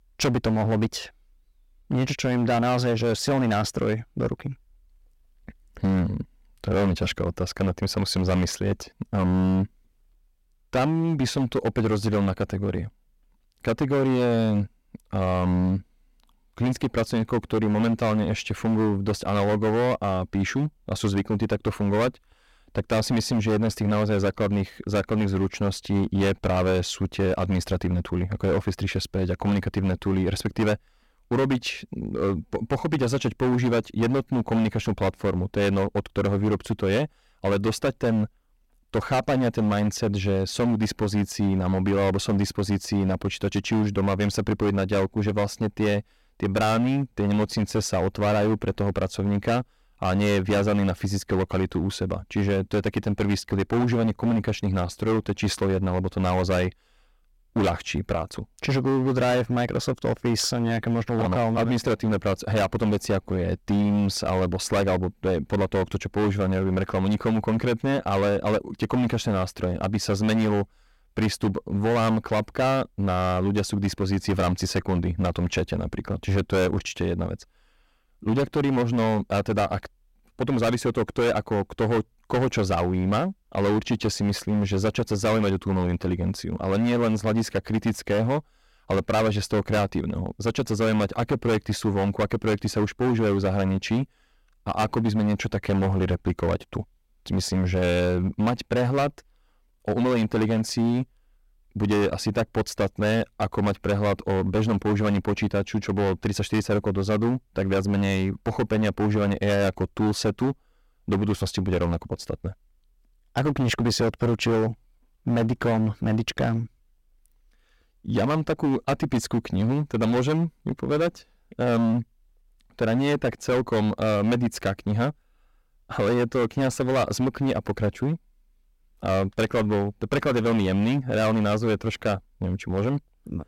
čo by to mohlo byť? Niečo, čo im dá naozaj že silný nástroj do ruky. Hmm, to je veľmi ťažká otázka, nad tým sa musím zamyslieť. Um, tam by som to opäť rozdelil na kategórie. Kategórie... Um, klinických pracovníkov, ktorí momentálne ešte fungujú dosť analogovo a píšu a sú zvyknutí takto fungovať, tak tam si myslím, že jeden z tých naozaj základných, základných zručností je práve sú tie administratívne túly, ako je Office 365 a komunikatívne túly, respektíve urobiť, pochopiť a začať používať jednotnú komunikačnú platformu, to je jedno, od ktorého výrobcu to je, ale dostať ten, to chápanie ten mindset, že som k dispozícii na mobile, alebo som k dispozícii na počítači, či už doma, viem sa pripojiť na diaľku, že vlastne tie tie brány, tie nemocnice sa otvárajú pre toho pracovníka a nie je viazaný na fyzické lokalitu u seba. Čiže to je taký ten prvý skill, je používanie komunikačných nástrojov, to je číslo jedna, lebo to naozaj uľahčí prácu. Čiže Google Drive, Microsoft Office, nejaké možno lokálne... Ano, administratívne práce. Hej, a potom veci ako je Teams, alebo Slack, alebo to podľa toho, kto čo používa, nerobím reklamu nikomu konkrétne, ale, ale tie komunikačné nástroje, aby sa zmenilo, prístup volám klapka na ľudia sú k dispozícii v rámci sekundy na tom čete napríklad. Čiže to je určite jedna vec. Ľudia, ktorí možno, a teda ak, potom závisí od toho, kto je ako, toho, koho čo zaujíma, ale určite si myslím, že začať sa zaujímať o tú umelú inteligenciu. Ale nie len z hľadiska kritického, ale práve že z toho kreatívneho. Začať sa zaujímať, aké projekty sú vonku, aké projekty sa už používajú v zahraničí a ako by sme niečo také mohli replikovať tu. Myslím, že mať prehľad, o umelej inteligencii bude asi tak podstatné, ako mať prehľad o bežnom používaní počítaču, čo bolo 30-40 rokov dozadu, tak viac menej pochopenia a používanie AI ako toolsetu do budúcnosti bude rovnako podstatné. Ako knižku by si odporúčil medikom, medičkám? Ja mám takú atypickú knihu, teda môžem ju povedať, ktorá nie je tak celkom medická kniha, ale je to, kniha sa volá Zmlkni a pokračuj. A preklad, bol, preklad je veľmi jemný, reálny názov je troška... Neviem, či môžem?